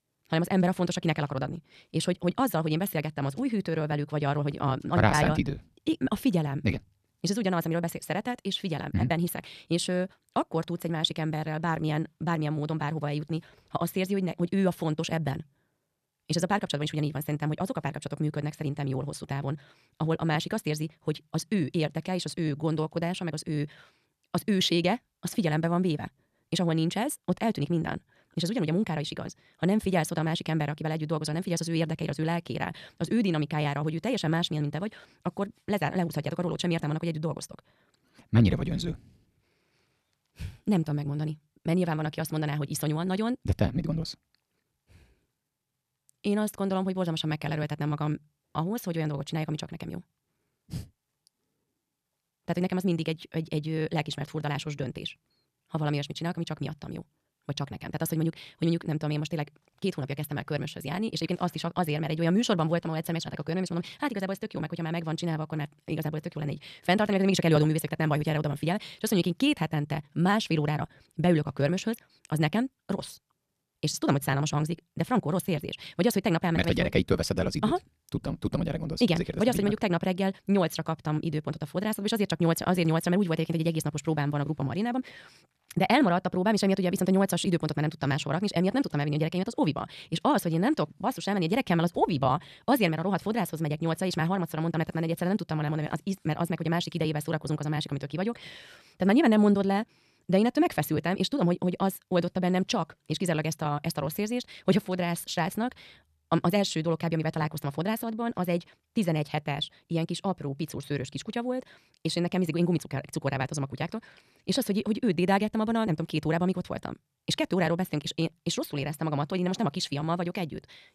hanem az ember a fontos, akinek el akarod adni. És hogy, hogy azzal, hogy én beszélgettem az új hűtőről velük, vagy arról, hogy a... Rászlánt a idő. A figyelem. Igen. És ez ugyanaz, amiről beszélsz. Szeretet és figyelem. Mm-hmm. Ebben hiszek. És ő, akkor tudsz egy másik emberrel bármilyen, bármilyen módon, bárhova eljutni, ha azt érzi, hogy, ne, hogy ő a fontos ebben. És ez a párkapcsolatban is ugyanígy van. Szerintem, hogy azok a párkapcsolatok működnek szerintem jól hosszú távon ahol a másik azt érzi, hogy az ő érdeke és az ő gondolkodása, meg az ő az ősége, az figyelembe van véve. És ahol nincs ez, ott eltűnik minden. És ez ugyanúgy a munkára is igaz. Ha nem figyelsz oda a másik emberre, akivel együtt dolgozol, nem figyelsz az ő érdekeire, az ő lelkére, az ő dinamikájára, hogy ő teljesen másmilyen, mint te vagy, akkor lezár, lehúzhatjátok a rólót, sem értem annak, hogy együtt dolgoztok. Mennyire vagy önző? Nem tudom megmondani. Mert nyilván van, aki azt mondaná, hogy iszonyúan nagyon. De te mit gondolsz? Én azt gondolom, hogy borzalmasan meg kell erőltetnem magam ahhoz, hogy olyan dolgot csináljak, ami csak nekem jó. Tehát, hogy nekem az mindig egy, egy, egy lelkismert furdalásos döntés. Ha valami olyasmit csinálok, ami csak miattam jó. Vagy csak nekem. Tehát azt hogy mondjuk, hogy mondjuk, nem tudom, én most tényleg hét hónapja kezdtem el körmöshöz járni, és egyébként azt is azért, mert egy olyan műsorban voltam, ahol egyszer megcsinálták a körmöm, és mondom, hát igazából ez tök jó, meg hogyha már megvan van csinálva, akkor már igazából ez tök jó lenne így fenntartani, mert mégis csak előadó művészek, tehát nem baj, hogy erre oda van figyel. És azt mondjuk, hogy én két hetente másfél órára beülök a körmöshöz, az nekem rossz. És ezt tudom, hogy szánamos hangzik, de frankó rossz érzés. Vagy az, hogy tegnap elmentem. Mert a gyerekeitől veszed el az időt. Aha. Tudtam, tudtam, hogy erre gondolsz. Igen. Vagy azt, így hogy meg. mondjuk tegnap reggel 8-ra kaptam időpontot a fodrászatban, és azért csak 8-ra, azért 8-ra, mert úgy volt egyébként, hogy egy egész napos próbám van a Grupa Marinában. De elmaradt a próbám, és emiatt ugye viszont a nyolcas időpontot már nem tudtam máshova rakni, és emiatt nem tudtam elvinni a gyerekeimet az óviba. És az, hogy én nem tudok basszus elmenni a gyerekemmel az oviba, azért, mert a rohadt fodrászhoz megyek nyolca, és már harmadszor mondtam, le, tehát már egy egyszerre nem tudtam volna elmondani, mert az, mert az, meg, hogy a másik idejével szórakozunk, az a másik, amitől ki vagyok. Tehát már nyilván nem mondod le, de én ettől megfeszültem, és tudom, hogy, hogy az oldotta bennem csak, és kizárólag ezt a, ezt a rossz érzést, hogy a fodrász srácnak az első dolog kb, amivel találkoztam a fodrászatban, az egy 11 hetes, ilyen kis apró, picós, szőrös kis kutya volt, és én nekem én gumicukorrá változom a kutyáktól, és az, hogy, hogy őt dédelgettem abban a, nem tudom, két órában, amíg ott voltam. És kettő óráról beszélünk, és én, és rosszul éreztem magam attól, hogy én most nem a kisfiammal vagyok együtt